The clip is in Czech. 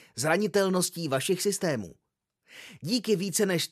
zranitelností vašich systémů. Díky více než